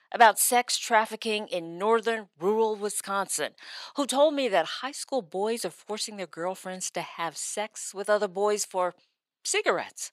about sex trafficking in northern rural Wisconsin who told me that high school boys are forcing their girlfriends to have sex with other boys for cigarettes